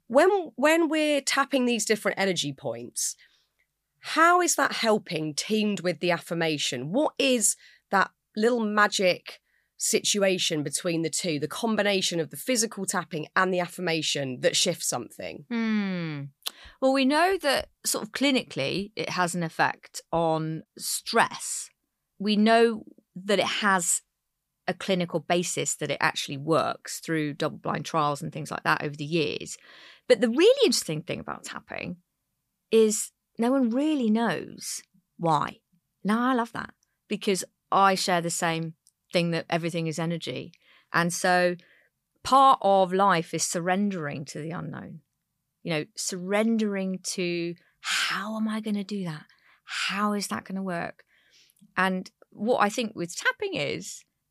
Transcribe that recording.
when when we're tapping these different energy points how is that helping teamed with the affirmation what is that little magic situation between the two the combination of the physical tapping and the affirmation that shifts something mm. well we know that sort of clinically it has an effect on stress we know that it has a clinical basis that it actually works through double blind trials and things like that over the years but the really interesting thing about tapping is no one really knows why. Now, I love that because I share the same thing that everything is energy. And so part of life is surrendering to the unknown, you know, surrendering to how am I going to do that? How is that going to work? And what I think with tapping is